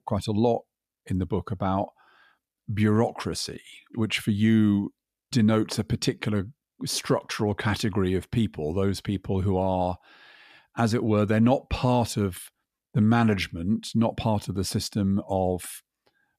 quite a lot in the book about bureaucracy, which for you, Denotes a particular structural category of people, those people who are, as it were, they're not part of the management, not part of the system of